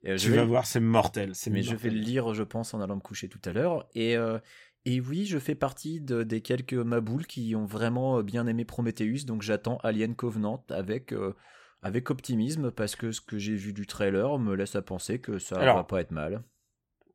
Et, euh, je tu vais... vas voir, c'est mortel. C'est mais mortel. je vais le lire, je pense, en allant me coucher tout à l'heure. Et. Euh, et oui, je fais partie de, des quelques Maboules qui ont vraiment bien aimé Prometheus, donc j'attends Alien Covenant avec, euh, avec optimisme, parce que ce que j'ai vu du trailer me laisse à penser que ça ne va pas être mal.